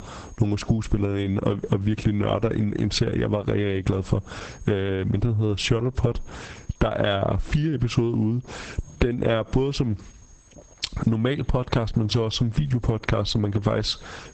nogle af skuespillerne inden, og, og, virkelig nørder en, en serie, jeg var rigtig, rigtig glad for. Uh, men den hedder Shuttlepod. Der er fire episoder ude. Den er både som normal podcast, men så også som videopodcast, så man kan faktisk